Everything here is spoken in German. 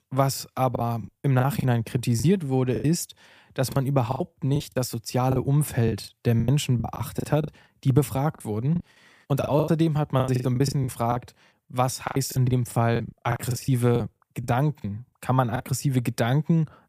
Was aber im Nachhinein kritisiert wurde, ist, dass man überhaupt nicht das soziale Umfeld der Menschen beachtet hat, die befragt wurden. Und außerdem hat man sich so ein bisschen gefragt, was heißt in dem Fall aggressive Gedanken. Kann man aggressive Gedanken